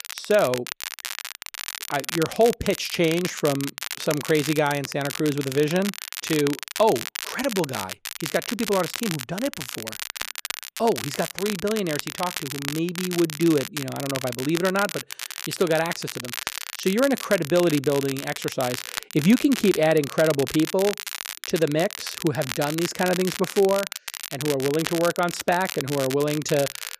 So I, your whole pitch changed from some crazy guy in Santa Cruz with a vision to, oh. Credible guy. He's got two people on his team who've done it before. Oh, he's got three billionaires he talked to who maybe would do it. You know, I don't know if I believe it or not, but you still got access to them. So you're in a credibility building exercise. If you can keep adding credible people to the mix who have done these kind of things before and who are willing to work on spec and who are willing to